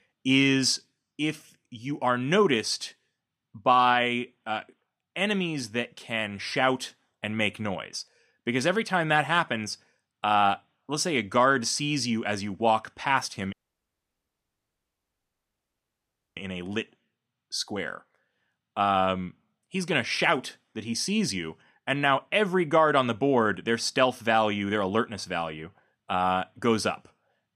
is if you are noticed by uh, enemies that can shout and make noise. Because every time that happens, uh, let's say a guard sees you as you walk past him in a lit square, um, he's going to shout that he sees you, and now every guard on the board, their stealth value, their alertness value, uh, goes up.